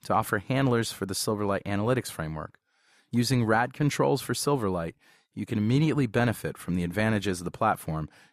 to offer handlers for the Silverlight analytics framework. Using RAD controls for Silverlight, you can immediately benefit from the advantages of the platform